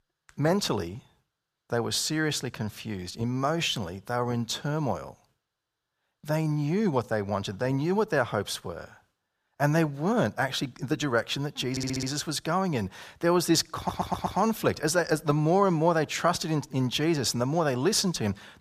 mentally. They were seriously confused. Emotionally, they were in turmoil. They knew what they wanted. They knew what their hopes were. And they weren't actually the direction that Jesus was going in. There was this conflict. As, they, as the more and more they trusted in, in Jesus and the more they listened to him,